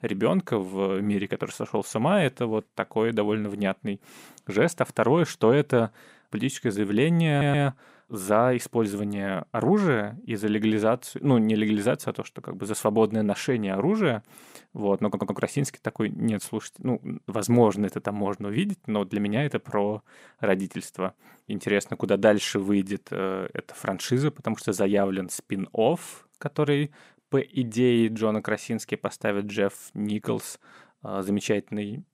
ребенка в мире, который сошел с ума, это вот такой довольно внятный жест. А второе, что это политическое заявление, за использование оружия и за легализацию, ну, не легализацию, а то, что как бы за свободное ношение оружия, вот, но Красинский такой, нет, слушайте, ну, возможно, это там можно увидеть, но для меня это про родительство. Интересно, куда дальше выйдет э, эта франшиза, потому что заявлен спин-офф, который по идее Джона Красинский поставит Джефф Николс, э, замечательный